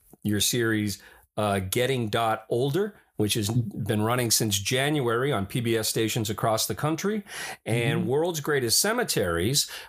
your series uh, "Getting Dot Older." which has been running since january on pbs stations across the country and mm-hmm. world's greatest cemeteries